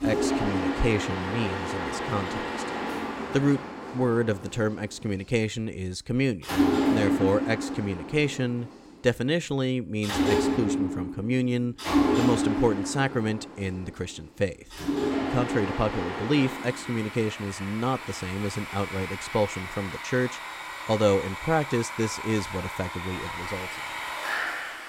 excommunication means in this context the root word of the term excommunication is communion. Therefore, excommunication definitionally means exclusion from communion, the most important sacrament in the Christian faith. Contrary to popular belief, excommunication is not the same as an outright expulsion from the church, although in practice this is what effectively it results in.